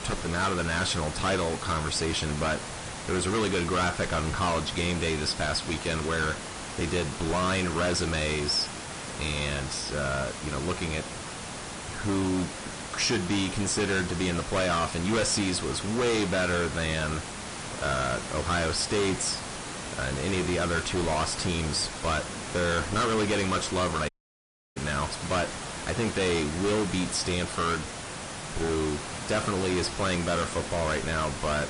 took them out of the national title conversation, but there was a really good graphic on college game day this past weekend where they did blind resumes and uh, you know looking at who should be considered to be in the playoff and usc's was way better than uh, ohio state's and any of the other two lost teams but they're not really getting much love right now but i think they will beat stanford who Definitely is playing better football right now, but